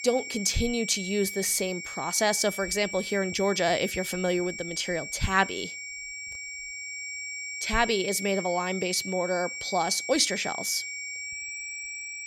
don't continue to use the same process. So, for example, here in Georgia, if you're familiar with the material tabby, tabby is made of a lime based mortar plus oyster shells